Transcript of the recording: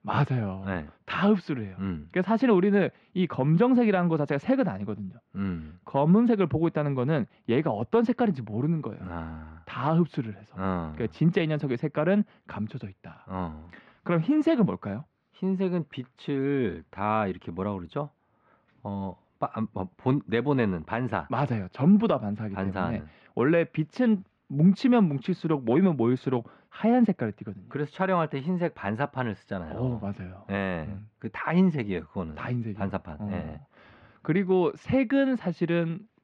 맞아요 네. 다 흡수를 해요 음. 그 사실 우리는 이 검정색이라는 것 자체가 색은 아니거든요 음. 검은색을 보고 있다는 거는 얘가 어떤 색깔인지 모르는 거예요 아. 다 흡수를 해서 아. 그니까 진짜 인연석의 색깔은 감춰져 있다 어. 그럼 흰색은 뭘까요 흰색은 빛을 다 이렇게 뭐라 고 그러죠 어~ 바, 번, 내보내는 반사 맞아요 전부 다 반사하기 반사하는. 때문에 원래 빛은 뭉치면 뭉칠수록 모이면 모일수록 하얀 색깔을 띠거든요. 그래서 촬영할 때 흰색 반사판을 쓰잖아요. 어, 맞아요. 예, 네. 음. 그다 흰색이에요. 그거는 다 반사판. 예. 어. 네. 그리고 색은 사실은